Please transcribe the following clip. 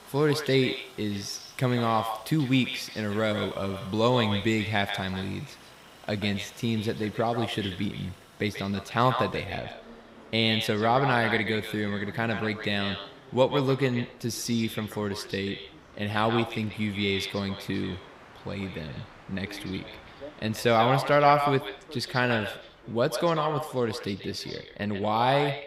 florida state is coming off two weeks in a row of blowing big halftime leads against teams that they probably should have beaten based on the talent that they have and so rob and i are going to go through and we're going to kind of break down what we're looking to see from florida state and how we think uva is going to play them next week and so i want to start off with just kind of What's going on with Florida State this year, and why